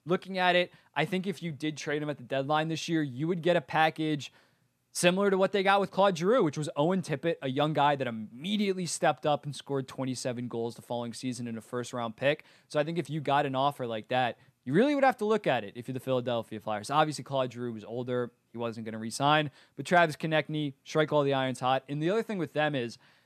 looking at it, I think if you did trade him at the deadline this year, you would get a package. Similar to what they got with Claude Giroux, which was Owen Tippett, a young guy that immediately stepped up and scored 27 goals the following season in a first round pick. So I think if you got an offer like that, you really would have to look at it if you're the Philadelphia Flyers. Obviously, Claude Giroux was older. He wasn't going to resign, but Travis Konechny, strike all the irons hot. And the other thing with them is